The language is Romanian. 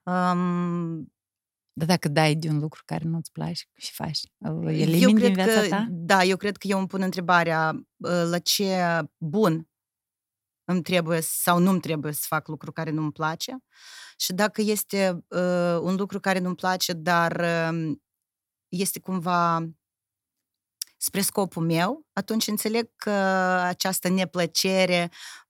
Um, da, dacă dai de un lucru care nu-ți place, ce faci? Elimini viața că, ta? Da, eu cred că eu îmi pun întrebarea la ce bun îmi trebuie sau nu-mi trebuie să fac lucru care nu-mi place și dacă este un lucru care nu-mi place, dar este cumva spre scopul meu, atunci înțeleg că această neplăcere